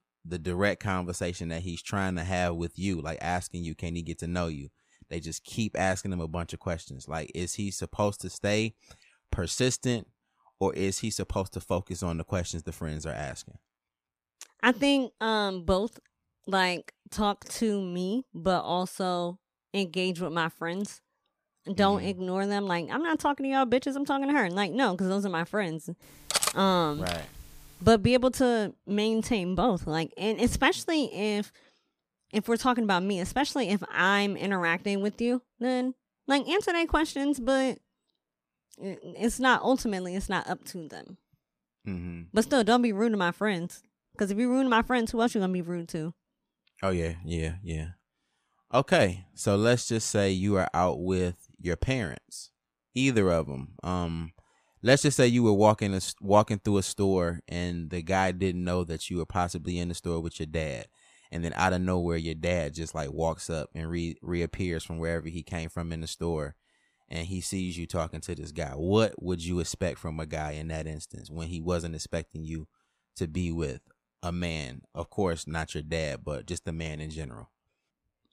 the direct conversation that he's trying to have with you like asking you can he get to know you they just keep asking him a bunch of questions. Like, is he supposed to stay persistent or is he supposed to focus on the questions the friends are asking? I think um both like, talk to me, but also engage with my friends. Don't mm-hmm. ignore them. Like, I'm not talking to y'all bitches, I'm talking to her. Like, no, because those are my friends. Um, right. But be able to maintain both. Like, and especially if if we're talking about me especially if i'm interacting with you then like answer their questions but it's not ultimately it's not up to them mm-hmm. but still don't be rude to my friends because if you're rude to my friends who else are you going to be rude to oh yeah yeah yeah okay so let's just say you are out with your parents either of them um let's just say you were walking a, walking through a store and the guy didn't know that you were possibly in the store with your dad and then out of nowhere, your dad just like walks up and re- reappears from wherever he came from in the store and he sees you talking to this guy. What would you expect from a guy in that instance when he wasn't expecting you to be with a man? Of course, not your dad, but just a man in general.